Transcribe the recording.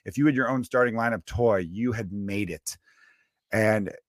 if you had your own starting lineup toy, you had made it. And